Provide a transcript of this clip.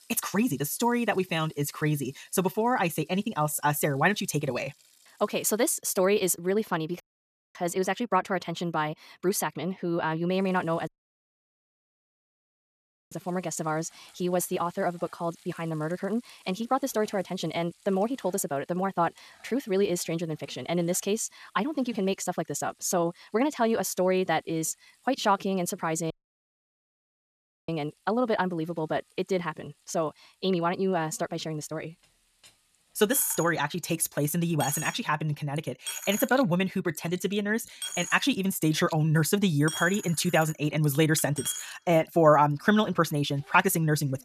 It's crazy. The story that we found is crazy. So, before I say anything else, uh, Sarah, why don't you take it away? okay so this story is really funny because it was actually brought to our attention by bruce sackman who uh, you may or may not know as a former guest of ours he was the author of a book called behind the murder curtain and he brought this story to our attention and the more he told us about it the more i thought truth really is stranger than fiction and in this case i don't think you can make stuff like this up so we're going to tell you a story that is quite shocking and surprising and a little bit unbelievable but it did happen. So, Amy, why don't you uh, start by sharing the story? So, this story actually takes place in the US and actually happened in Connecticut. And it's about a woman who pretended to be a nurse and actually even staged her own Nurse of the Year party in 2008 and was later sentenced at, for um, criminal impersonation, practicing nursing